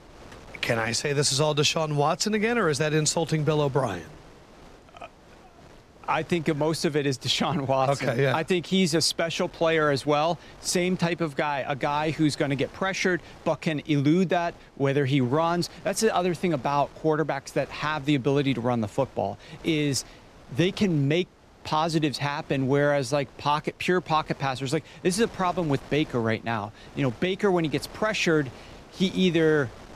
Can I say this is all Deshaun Watson again, or is that insulting Bill O'Brien? I think most of it is Deshaun Watson. I think he's a special player as well. Same type of guy. A guy who's going to get pressured, but can elude that whether he runs. That's the other thing about quarterbacks that have the ability to run the football, is they can make positives happen, whereas like pocket pure pocket passers, like this is a problem with Baker right now. You know, Baker, when he gets pressured, he either